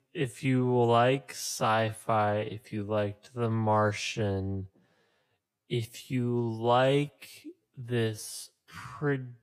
if you like sci fi, if you liked The Martian, if you like this